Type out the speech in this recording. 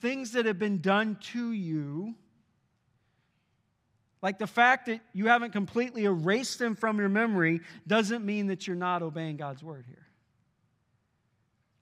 that have been done to you, like the fact that you haven't completely erased them from your memory doesn't mean that you're not obeying God's word here.